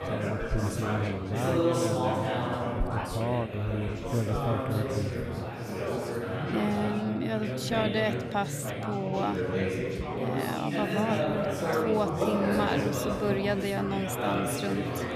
Har de varit progressiva hela vägen, eller efter ett tag och hur höga farter har kommit upp i? Um, jag körde ett pass på, uh, vad var det? var det, två timmar, och så började jag någonstans runt